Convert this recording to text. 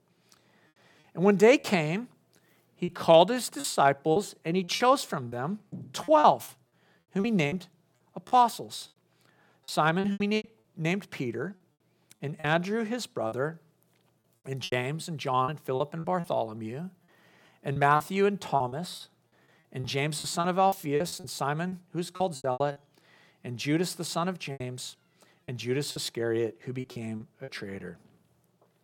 And when day came, he called his disciples and he chose from them 12, whom he named apostles Simon, whom he na- named Peter, and Andrew, his brother, and James, and John, and Philip, and Bartholomew, and Matthew, and Thomas, and James, the son of Alphaeus, and Simon, who is called Zealot. And Judas the son of James, and Judas Iscariot, who became a traitor.